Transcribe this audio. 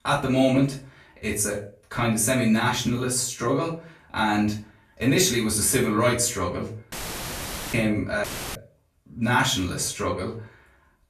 at the moment, it's a kind of semi-nationalist struggle, and initially it was a civil rights struggle, became a nationalist struggle."